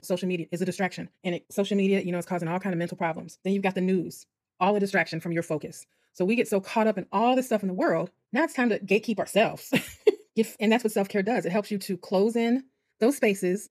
Social media is a distraction. And it, social media, you know, is causing all kinds of mental problems. Then you've got the news. All a distraction from your focus. So we get so caught up in all this stuff in the world. Now it's time to gatekeep ourselves. if, and that's what self care does. It helps you to close in those spaces,